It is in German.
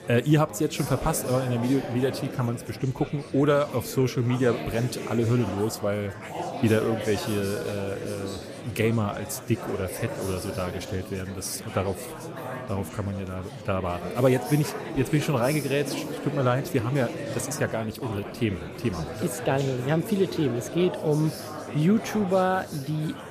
äh, ihr habt es jetzt schon verpasst, aber in der Mediathek kann man es bestimmt gucken oder auf Social Media brennt alle Hölle los, weil wieder irgendwelche äh, äh, Gamer als dick oder fett oder so dargestellt werden. Das, darauf, darauf kann man ja da, da warten. Aber jetzt bin ich jetzt bin ich schon reingegrätscht. Tut mir leid. Wir haben ja, das ist ja gar nicht unser Thema. heute das ist gar nicht unser. Thema. Wir haben viele Themen. Es geht um YouTuber, die